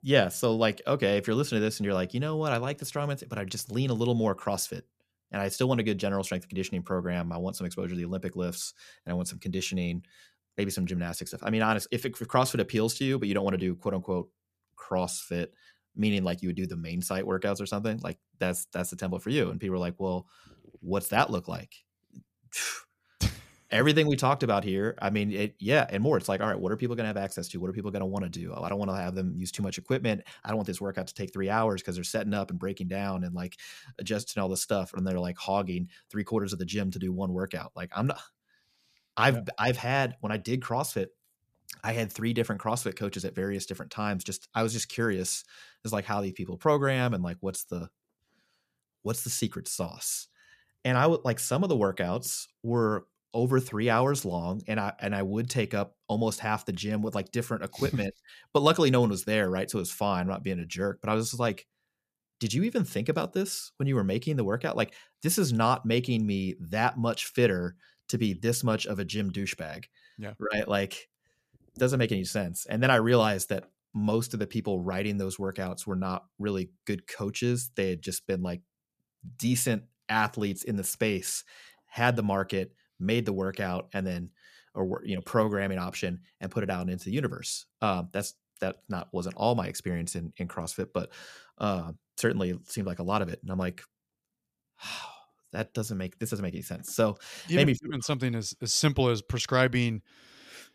yeah. So, like, okay, if you're listening to this and you're like, you know, what I like the strongman, but I just lean a little more CrossFit, and I still want a good general strength conditioning program. I want some exposure to the Olympic lifts, and I want some conditioning maybe some gymnastics stuff. I mean, honest, if it if crossfit appeals to you, but you don't want to do quote unquote crossfit, meaning like you would do the main site workouts or something like that's, that's the template for you. And people are like, well, what's that look like? Everything we talked about here. I mean, it, yeah. And more, it's like, all right, what are people going to have access to? What are people going to want to do? Oh, I don't want to have them use too much equipment. I don't want this workout to take three hours. Cause they're setting up and breaking down and like adjusting all the stuff. And they're like hogging three quarters of the gym to do one workout. Like I'm not, I've yeah. I've had when I did CrossFit, I had three different CrossFit coaches at various different times. Just I was just curious, as like how these people program and like what's the, what's the secret sauce? And I would like some of the workouts were over three hours long, and I and I would take up almost half the gym with like different equipment. but luckily, no one was there, right? So it was fine. I'm not being a jerk, but I was just like, did you even think about this when you were making the workout? Like this is not making me that much fitter. To be this much of a gym douchebag. Yeah. Right? Like, it doesn't make any sense. And then I realized that most of the people writing those workouts were not really good coaches. They had just been like decent athletes in the space, had the market, made the workout and then, or you know, programming option and put it out into the universe. Uh, that's that not wasn't all my experience in in CrossFit, but uh certainly it seemed like a lot of it. And I'm like, oh. That doesn't make, this doesn't make any sense. So maybe something as, as simple as prescribing